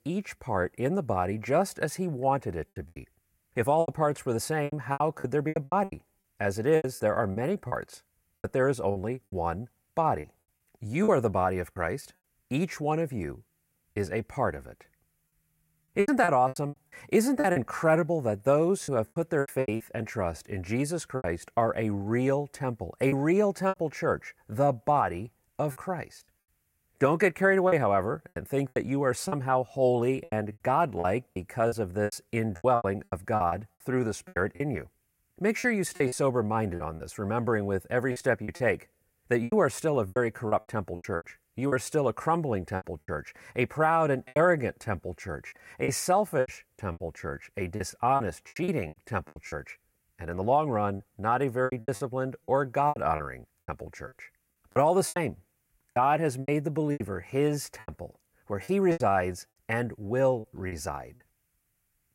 each part in the body just as He wanted it to be. If all the parts were the same, how could there be a body? As it is, there are many parts. But there is only one body. You are the body of Christ. Each one of you is a part of it. Isn't that awesome? Isn't that incredible that those who have put their faith and trust in Jesus Christ are a real temple, a real temple church, the body of Christ? Don't get carried away, however, and think that you are somehow holy and godlike because of this indwelling of God through the Spirit in you. Make sure you stay sober minded on this, remembering with every step you take that you are still a very corrupt temple church. You are still a crumbling temple church, a proud and arrogant temple church, a selfish temple church, a dishonest, cheating temple church, and in the long run, not a very disciplined or God honoring temple church. But all the same, God has made the believer his temple, where he resides and will reside.